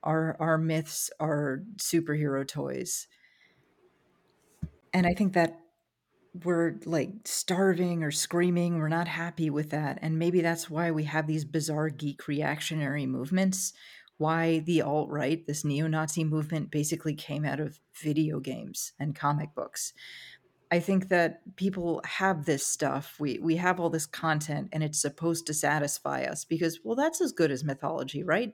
our our myths are superhero toys and i think that we're like starving or screaming we're not happy with that and maybe that's why we have these bizarre geek reactionary movements why the alt right this neo nazi movement basically came out of video games and comic books i think that people have this stuff we we have all this content and it's supposed to satisfy us because well that's as good as mythology right